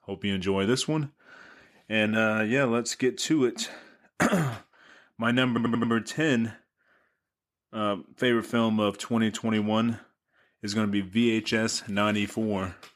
hope you enjoy this one. And uh, yeah, let's get to it. My number 10 uh, favorite film of 2021 is going to be VHS 94.